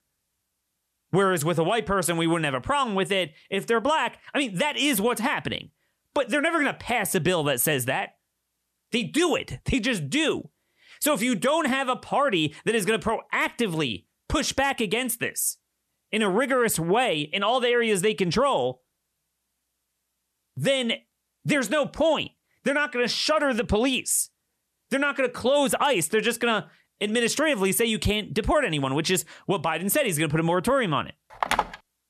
whereas with a white person we wouldn't have a problem with it if they're black i mean that is what's happening but they're never going to pass a bill that says that. They do it. They just do. So, if you don't have a party that is going to proactively push back against this in a rigorous way in all the areas they control, then there's no point. They're not going to shutter the police. They're not going to close ICE. They're just going to administratively say you can't deport anyone, which is what Biden said. He's going to put a moratorium on it.